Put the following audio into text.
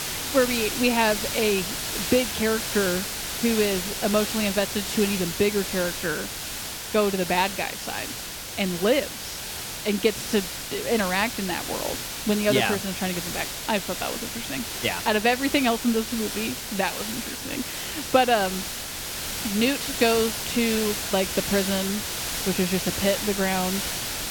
where we we have a big character who is emotionally invested to an even bigger character go to the bad guy side and lives and gets to interact in that world when the other yeah. person is trying to get them back, I just thought that was interesting. Yeah, out of everything else in this movie, that was interesting. But um, Newt goes to like the prison, which is just a pit in the ground.